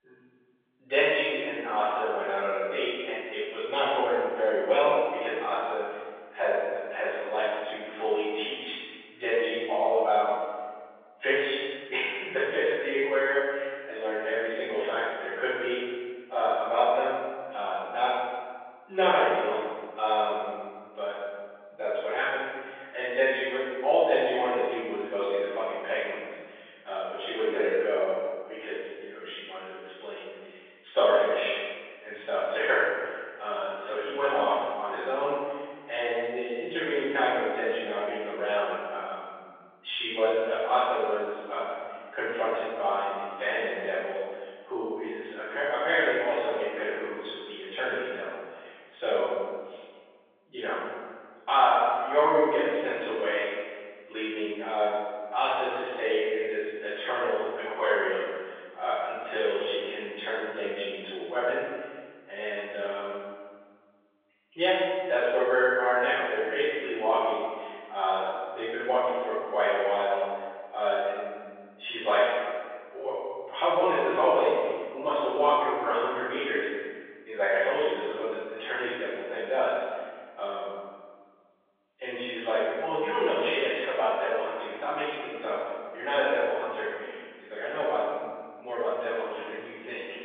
denji and asa went out on a date and it was not going very well because asa has has elected to fully teach denji all about fish the fish at the aquarium and learn every single fact that there could be, uh, about them. Uh, not, not ideal. Um, but that's what happened. And Denji, w- all Denji wanted to do was go see the fucking penguins. Uh, but she wouldn't yeah. let her go because, you know, she wanted to explain starfish and stuff to her. Uh, so he went off on his own and in the intervening time of Denji not being around, um, she was uh, asa was uh confronted by the famine devil who is occur- apparently also in cahoots with the eternity devil so you know uh Yoru gets sent away leaving uh, Asa to stay in this eternal aquarium uh, until she can turn denji into a weapon and um yeah that's where we are now they're basically walking. Uh, they've been walking for quite a while, uh, and she's like, "How long is this hallway? We must have walked over hundred meters." And he's like, "I told you, this is what the eternity devil thing does." Um, and she's like, "Well, you don't know shit about devil hunting. Stop making things up. You're not a devil hunter." And he's like, "I know about m- more about devil hunters than you think."